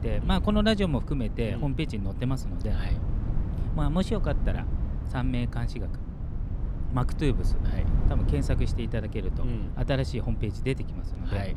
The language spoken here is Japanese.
て、はいうんまあ、このラジオも含めて、ホームページに載ってますので、うんうんはいまあ、もしよかったら、三名監視学、うん、マクトゥーブス、はい、多分検索していただけると、うん、新しいホームページ出てきますので、はい